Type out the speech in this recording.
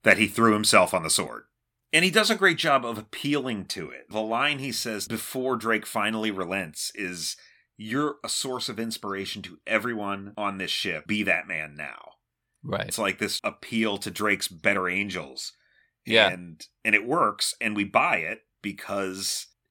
that he threw himself on the sword and he does a great job of appealing to it the line he says before Drake finally relents is you're a source of inspiration to everyone on this ship be that man now right it's like this appeal to Drake's better angels yeah and and it works and we buy it because